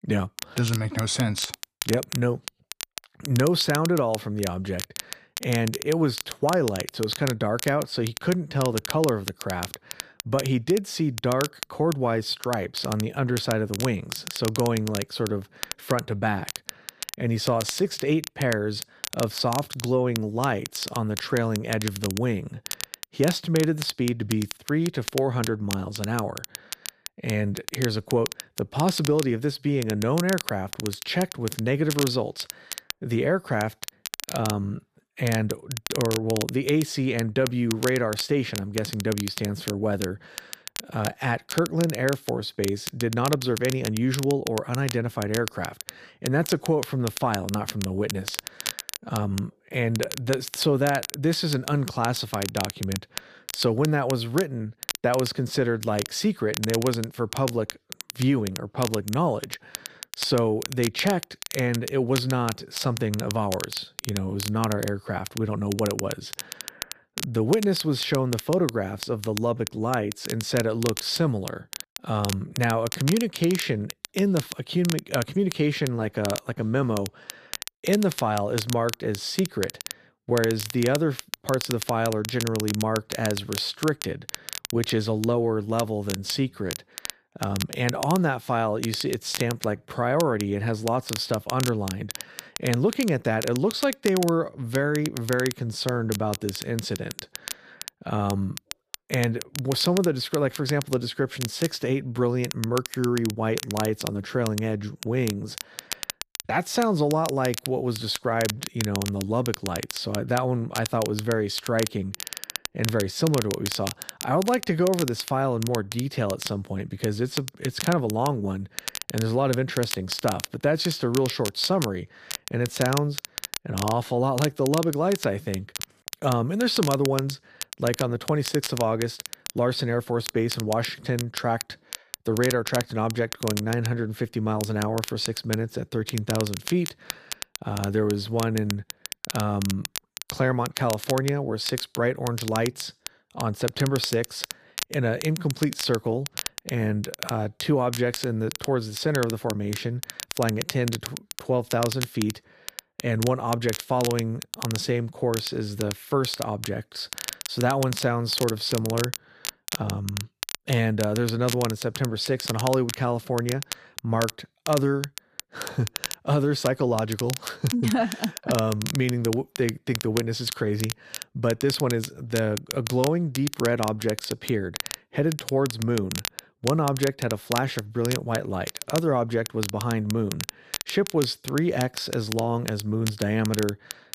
yeah doesn't make no sense yep no no sound at all from the object and it was twilight, so it was kind of dark out, so he couldn't tell the color of the craft, but he did see dark cordwise stripes on the underside of the wings, so going like sort of front to back. And he saw six to eight pairs of soft glowing lights on the trailing edge of the wing. He estimated the speed to be three to four hundred miles an hour. And here's a quote The possibility of this being a known aircraft was checked with negative results. The aircraft, um, and or well the ac and w radar station i'm guessing w stands for weather uh, at kirkland air force base did not observe any unusual or unidentified aircraft and that's a quote from the file not from the witness um, and th- so that this is an unclassified document so when that was written that was considered like secret and it wasn't for public viewing or public knowledge so they checked, and it was not something of ours. You know, it was not our aircraft. we don't know what it was. The witness was shown the photographs of the Lubbock lights and said it looked similar. Um, now, a communication in the a, a communication like a like a memo in the file is marked as secret, whereas the other parts of the file are generally marked as restricted, which is a lower level than secret. Um, and on that file you see it's stamped like priority it has lots of stuff underlined and looking at that it looks like they were very very concerned about this incident um and with some of the descri- like for example the description six to eight brilliant mercury white lights on the trailing edge wings that sounds a lot like what was described you know in the Lubbock lights so I, that one i thought was very striking and very similar to what we saw. I would like to go over this file in more detail at some point because it's a, it's kind of a long one and there's a lot of interesting stuff, but that's just a real short summary. And it sounds an awful lot like the Lubbock lights, I think. Um, and there's some other ones, like on the 26th of August, Larson Air Force Base in Washington tracked the radar tracked an object going 950 miles an hour for six minutes at 13,000 feet. Uh, there was one in, um, Claremont, California, where six bright orange lights on September 6th in an incomplete circle, and uh, two objects in the towards the center of the formation, flying at 10 to 12,000 feet, and one object following on the same course as the first objects. So that one sounds sort of similar. Um, and uh, there's another one in on September 6th in Hollywood, California, marked other. Other psychological, um, meaning the they think the witness is crazy, but this one is the a glowing deep red objects appeared headed towards moon. One object had a flash of brilliant white light. Other object was behind moon. Ship was three x as long as moon's diameter.